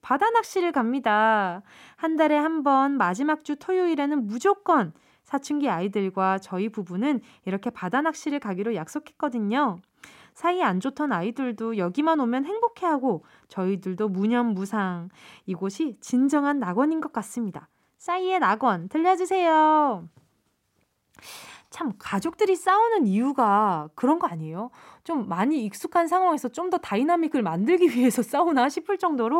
바다 낚시를 갑니다. 한 달에 한번 마지막 주 토요일에는 무조건 사춘기 아이들과 저희 부부는 이렇게 바다 낚시를 가기로 약속했거든요. 사이 안 좋던 아이들도 여기만 오면 행복해하고 저희들도 무념무상. 이곳이 진정한 낙원인 것 같습니다. 사이의 낙원, 들려주세요. 참, 가족들이 싸우는 이유가 그런 거 아니에요? 좀 많이 익숙한 상황에서 좀더 다이나믹을 만들기 위해서 싸우나 싶을